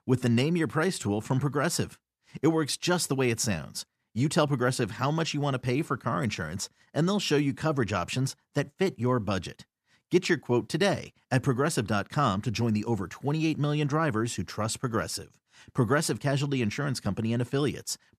with the Name Your Price tool from Progressive. It works just the way it sounds. You tell Progressive how much you want to pay for car insurance, and they'll show you coverage options that fit your budget. Get your quote today at progressive.com to join the over 28 million drivers who trust Progressive. Progressive Casualty Insurance Company and Affiliates.